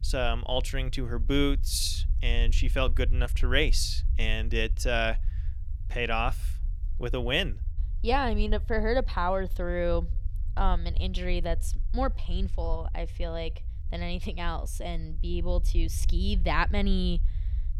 some altering to her boots, and she felt good enough to race, and it uh, paid off with a win. Yeah, I mean for her to power through. Um, an injury that's more painful I feel like than anything else and be able to ski that many